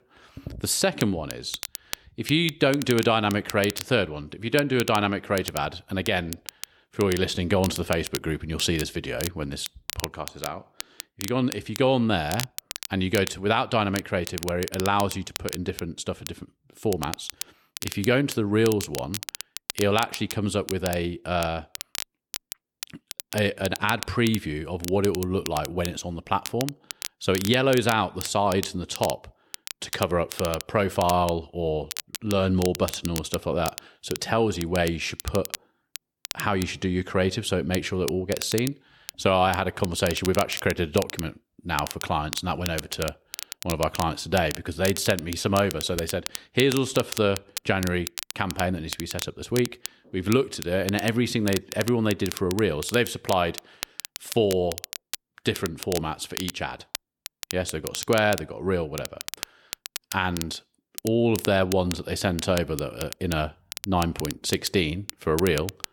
The second one is if you don't do a dynamic create. Third one, if you don't do a dynamic creative ad, and again. If you're listening go on to the facebook group and you'll see this video when this podcast is out if you go on if you go on there and you go to without dynamic creative where it allows you to put in different stuff for different formats if you go into the reels one it'll actually comes up with a, uh, a an ad preview of what it will look like when it's on the platform so it yellows out the sides and the top to cover up for profile or learn more button or stuff like that so it tells you where you should put how you should do your creative, so it makes sure that all gets seen. So I had a conversation. We've actually created a document now for clients, and that went over to one of our clients today because they'd sent me some over. So they said, "Here's all the stuff for the January campaign that needs to be set up this week." We've looked at it, and everything they, everyone they did for a real. So they've supplied four different formats for each ad. Yes, yeah, so they've got a square, they've got real, whatever, and all of their ones that they sent over that are in a nine point sixteen for a reel.